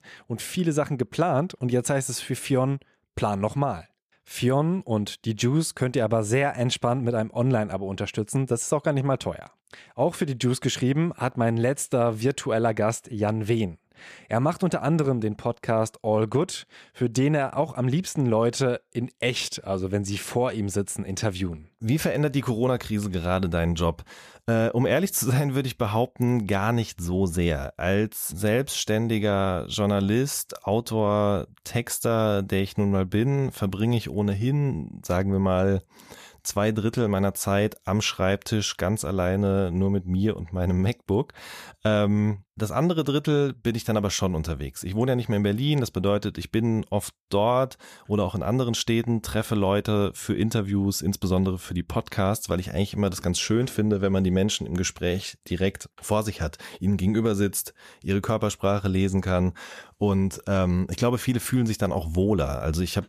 und viele Sachen geplant und jetzt heißt es für Fionn, plan nochmal. Fionn und die Juice könnt ihr aber sehr entspannt mit einem Online-Abo unterstützen, das ist auch gar nicht mal teuer. Auch für die Juice geschrieben hat mein letzter virtueller Gast Jan Wehn. Er macht unter anderem den Podcast All Good, für den er auch am liebsten Leute in echt, also wenn sie vor ihm sitzen, interviewen. Wie verändert die Corona-Krise gerade deinen Job? Äh, um ehrlich zu sein, würde ich behaupten gar nicht so sehr. Als selbstständiger Journalist, Autor, Texter, der ich nun mal bin, verbringe ich ohnehin, sagen wir mal, zwei Drittel meiner Zeit am Schreibtisch ganz alleine, nur mit mir und meinem MacBook. Ähm, das andere Drittel bin ich dann aber schon unterwegs. Ich wohne ja nicht mehr in Berlin, das bedeutet, ich bin oft dort oder auch in anderen Städten, treffe Leute für Interviews, insbesondere für die Podcasts, weil ich eigentlich immer das ganz schön finde, wenn man die Menschen im Gespräch direkt vor sich hat, ihnen gegenüber sitzt, ihre Körpersprache lesen kann. Und ähm, ich glaube, viele fühlen sich dann auch wohler. Also ich